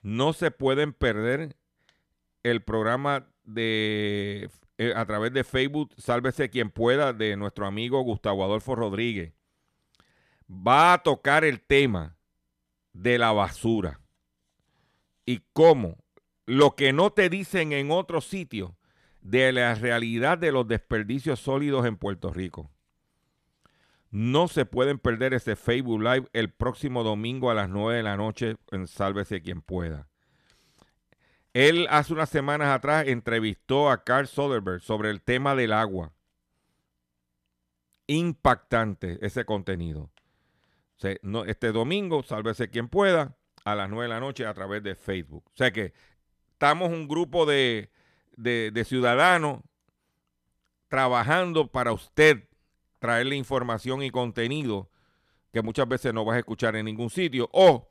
no se pueden perder el programa de a través de Facebook Sálvese quien pueda de nuestro amigo Gustavo Adolfo Rodríguez. Va a tocar el tema de la basura y cómo lo que no te dicen en otro sitio de la realidad de los desperdicios sólidos en Puerto Rico. No se pueden perder ese Facebook Live el próximo domingo a las 9 de la noche en Sálvese Quien Pueda. Él hace unas semanas atrás entrevistó a Carl Soderberg sobre el tema del agua. Impactante ese contenido. O sea, no, este domingo, Sálvese Quien Pueda, a las 9 de la noche a través de Facebook. O sea que estamos un grupo de, de, de ciudadanos trabajando para usted traerle información y contenido que muchas veces no vas a escuchar en ningún sitio o